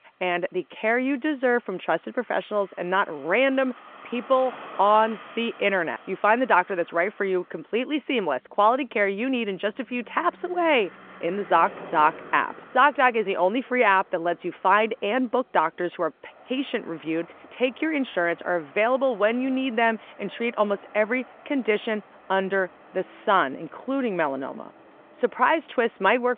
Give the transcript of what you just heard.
and the care you deserve from trusted professionals and not random people on the internet. You find the doctor that's right for you, completely seamless, quality care you need in just a few taps away in the Zocdoc app. Zocdoc is the only free app that lets you find and book doctors who are patient reviewed, take your insurance are available when you need them and treat almost every condition under the sun, including melanoma. Surprise twists might